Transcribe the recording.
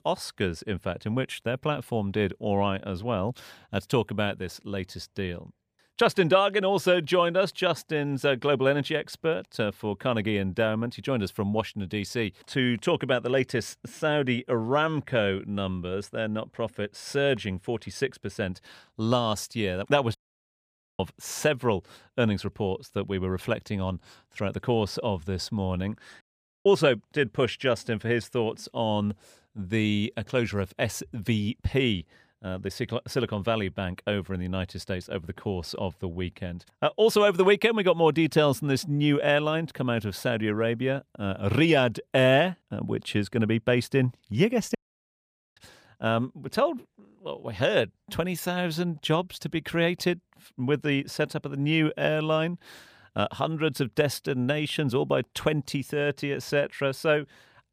Oscars in fact, in which their platform did all right as well, uh, to talk about this latest deal. Justin Dargan also joined us, Justin's a global energy expert for Carnegie Endowment. He joined us from Washington, D.C., to talk about the latest Saudi Aramco numbers, their not profit surging 46% last year. That was of several earnings reports that we were reflecting on throughout the course of this morning. also, did push Justin for his thoughts on the closure of SVP. Uh, the silicon valley bank over in the united states over the course of the weekend. Uh, also over the weekend, we got more details on this new airline to come out of saudi arabia, uh, riyadh air, uh, which is going to be based in, you guessed riyadh. Um, we're told, well, we heard 20,000 jobs to be created with the setup of the new airline, uh, hundreds of destinations, all by 2030, etc. so